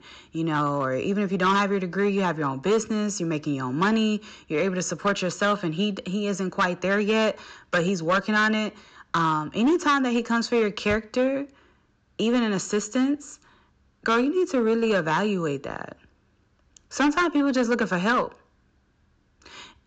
you know or even if you don't have your degree, you have your own business, you're making your own money, you're able to support yourself, and he he isn't quite there yet, but he's working on it um, Any time that he comes for your character, even an assistance, girl, you need to really evaluate that. Sometimes people are just looking for help.